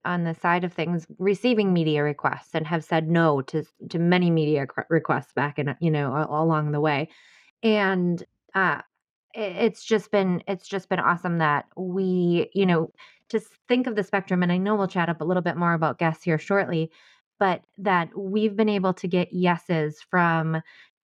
on the side of things receiving media requests and have said no to to many media cr- requests back and you know all along the way, and uh, it's just been it's just been awesome that we you know just think of the spectrum, and I know we'll chat up a little bit more about guests here shortly, but that we've been able to get yeses from